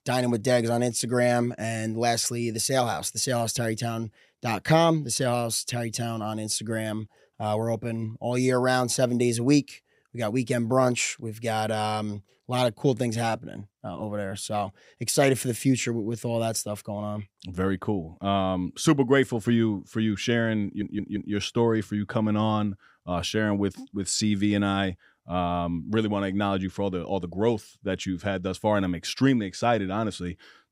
dining with Degs on Instagram, and lastly, the House. the salehouse tarrytown.com, the salehouse tarrytown on Instagram. Uh, we're open all year round, seven days a week. We got weekend brunch. We've got um, a lot of cool things happening uh, over there. So excited for the future w- with all that stuff going on. Very cool. Um, super grateful for you for you sharing your story, for you coming on, uh, sharing with with CV and I. Um, really want to acknowledge you for all the all the growth that you've had thus far, and I'm extremely excited, honestly.